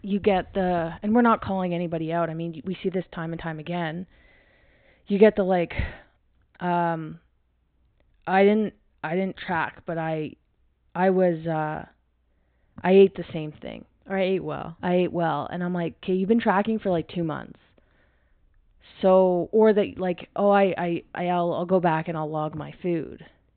you get the and we're not calling anybody out i mean we see this time and time again you get the like um i didn't i didn't track but i i was uh i ate the same thing or i ate well i ate well and i'm like okay you've been tracking for like two months so or that like oh i i, I I'll, I'll go back and i'll log my food